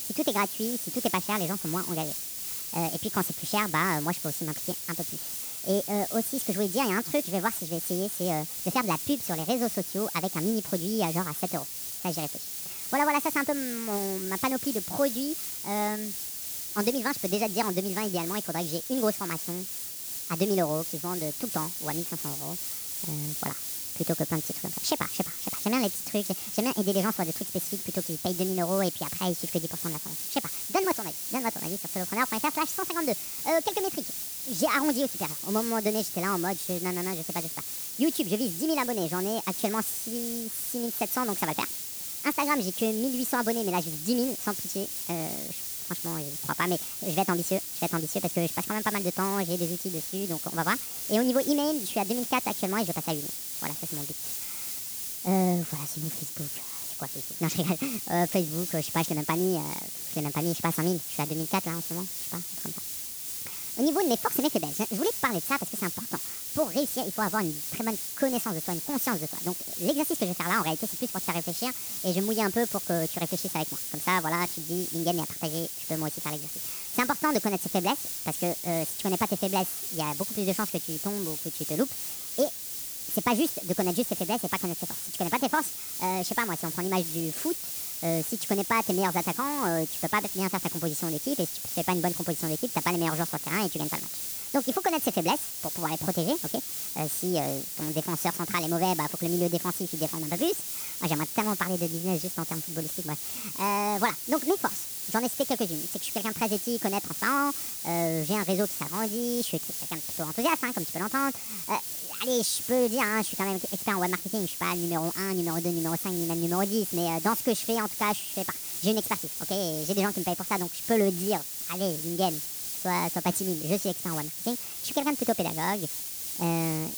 si tout est gratuit, si tout n'est pas cher, les gens sont moins engagés. Euh, et puis quand c'est plus cher, bah, euh, moi je peux aussi m'impliquer un peu plus. Et euh, aussi ce que je voulais dire, il y a un truc, je vais voir si je vais essayer, c'est euh, de faire de la pub sur les réseaux sociaux avec un mini-produit à genre à 7 euros. Ça j'y réfléchi. Voilà, voilà, ça c'est un peu mon, ma panoplie de produits. Euh, en 2020, je peux déjà te dire, en 2020, idéalement, il faudrait que j'ai une grosse formation à 2000 euros qui se vendent tout le temps ou à 1500 euros, voilà, plutôt que plein de petits trucs comme ça. Je sais pas, je sais pas, je sais pas. J'aime bien les petits trucs. J'aime, j'aime bien aider les gens, sur des trucs spécifiques plutôt qu'ils payent 2000 euros et puis après ils suivent que 10% de la formation. Je sais pas. Donne-moi ton avis. Donne-moi ton avis sur solopreneur.fr/152. Euh, quelques métriques. J'ai arrondi au supérieur. Au moment donné, j'étais là en mode, je, non, non, non je sais pas, je sais pas. YouTube, je vise 10 000 abonnés. J'en ai actuellement 6, 6 700, donc ça va le faire. Instagram, j'ai que 1 abonnés, mais là, je vise 10 000, sans pitié. Euh, je, franchement, j'y crois pas, mais je vais être ambitieux. Je vais être ambitieux parce que je passe quand même pas mal de temps. J'ai des outils dessus, donc on va voir. Et au niveau email, je suis à 2004 actuellement et je vais passer à 8 000. Voilà, ça, c'est mon but. Euh, voilà, sinon Facebook. C'est quoi Facebook Non, je rigole. Euh, Facebook, euh, je sais pas, je ne l'ai, euh, l'ai même pas mis. Je ne l'ai même pas mis, je ne sais pas, à 5000. Je suis à 2004 là en ce moment. Je ne sais pas, un truc comme ça. Au niveau de mes forces et mes faiblesses, je voulais te parler de ça parce que c'est important. Pour réussir, il faut avoir une très bonne connaissance de soi une conscience de soi. Donc l'exercice que je vais faire là en réalité c'est plus pour te faire réfléchir et je mouille un peu pour que tu réfléchisses avec moi. Comme ça voilà, tu te dis lingen est à partager, je peux moi aussi faire l'exercice. C'est important de connaître ses faiblesses parce que euh, si tu connais pas tes faiblesses, il y a beaucoup plus de chances que tu tombes ou que tu te loupes et c'est pas juste de connaître juste ses faiblesses et pas connaître ses forces. Si tu connais pas tes forces, euh, je sais pas moi si on prend l'image du foot euh, si tu connais pas tes meilleurs attaquants, euh, tu peux pas bien faire ta composition d'équipe. Et si tu fais pas une bonne composition d'équipe, tu n'as pas les meilleurs joueurs sur le terrain et tu gagnes pas le match. Donc il faut connaître ses faiblesses pour pouvoir les protéger. Okay euh, si euh, ton défenseur central est mauvais, il bah, faut que le milieu défensif il défende un peu plus. Moi, j'aimerais tellement parler de business juste en termes footballistiques. Bref. Euh, voilà. Donc mes forces. J'en ai cité quelques-unes. C'est que je suis quelqu'un de très éthique, honnête, transparent. Euh, j'ai un réseau qui s'agrandit. Je suis quelqu'un de plutôt enthousiaste, hein, comme tu peux l'entendre. Euh, allez, je peux le dire. Hein, je suis quand même expert en web marketing. Je suis pas le numéro 1, numéro 2, numéro 5, ni même numéro 10. Mais dans ce que je fais, en tout cas, je fais par... j'ai une expertise. ok Et J'ai des gens qui me payent pour ça, donc je peux le dire. Allez, Ningen sois pas timide, je suis expert en web marketing je suis quelqu'un de plutôt pédagogue